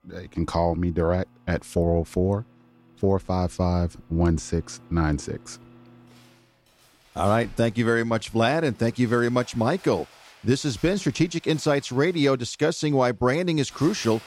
you can call me direct at 404-455-1696 all right thank you very much vlad and thank you very much michael this has been strategic insights radio discussing why branding is crucial